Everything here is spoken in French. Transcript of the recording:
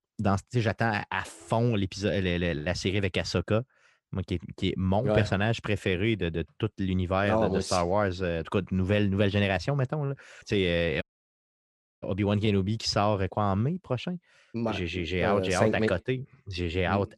dans tu sais, j'attends à, à fond l'épisode la, la, la série avec Assoka. Moi, qui, est, qui est mon ouais. personnage préféré de, de tout l'univers non, de, de Star Wars, euh, en tout cas de nouvelle, nouvelle génération, mettons. là euh, Obi-Wan Kenobi qui sort quoi, en mai prochain. J'ai hâte à côté. J'ai hâte